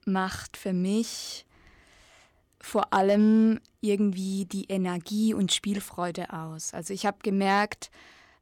macht für mich vor allem irgendwie die Energie und Spielfreude aus. Also, ich habe gemerkt,